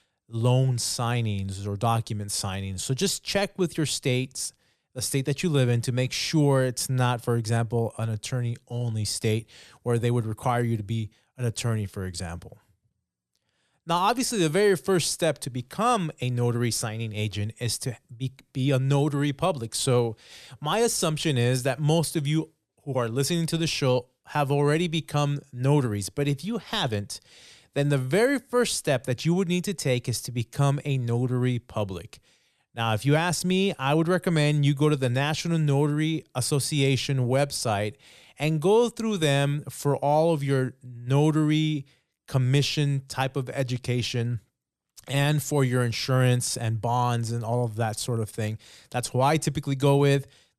loan signings or document signings. So just check with your states, the state that you live in, to make sure it's not, for example, an attorney only state where they would require you to be an attorney, for example. Now, obviously, the very first step to become a notary signing agent is to be, be a notary public. So my assumption is that most of you. Who are listening to the show have already become notaries. But if you haven't, then the very first step that you would need to take is to become a notary public. Now, if you ask me, I would recommend you go to the National Notary Association website and go through them for all of your notary commission type of education and for your insurance and bonds and all of that sort of thing. That's who I typically go with.